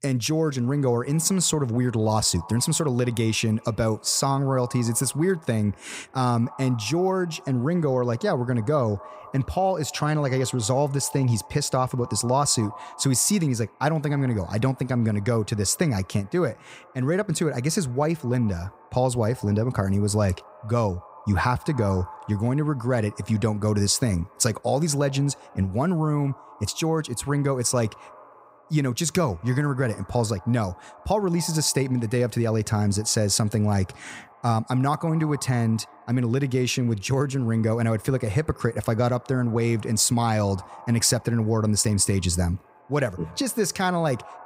and george and ringo are in some sort of weird lawsuit they're in some sort of litigation about song royalties it's this weird thing um, and george and ringo are like yeah we're gonna go and paul is trying to like i guess resolve this thing he's pissed off about this lawsuit so he's seething he's like i don't think i'm gonna go i don't think i'm gonna go to this thing i can't do it and right up into it i guess his wife linda paul's wife linda mccartney was like go you have to go you're going to regret it if you don't go to this thing it's like all these legends in one room it's george it's ringo it's like you know, just go. You're gonna regret it. And Paul's like, "No." Paul releases a statement the day up to the LA Times that says something like, um, "I'm not going to attend. I'm in a litigation with George and Ringo, and I would feel like a hypocrite if I got up there and waved and smiled and accepted an award on the same stage as them." Whatever. Mm-hmm. Just this kind of like